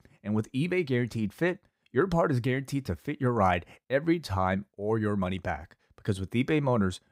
And with eBay Guaranteed Fit, your part is guaranteed to fit your ride every time or your money back. Because with eBay Motors,